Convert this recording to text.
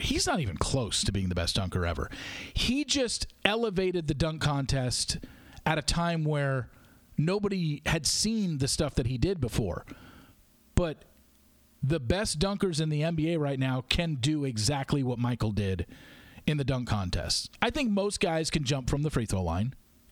He's not even close to being the best dunker ever. He just elevated the dunk contest at a time where nobody had seen the stuff that he did before. But the best dunkers in the NBA right now can do exactly what Michael did in the dunk contest. I think most guys can jump from the free throw line.